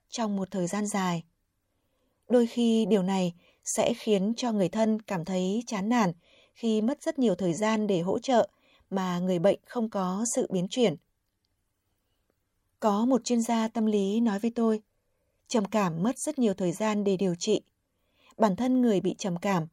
trong một thời gian dài. Đôi khi điều này sẽ khiến cho người thân cảm thấy chán nản khi mất rất nhiều thời gian để hỗ trợ mà người bệnh không có sự biến chuyển. Có một chuyên gia tâm lý nói với tôi, trầm cảm mất rất nhiều thời gian để điều trị. Bản thân người bị trầm cảm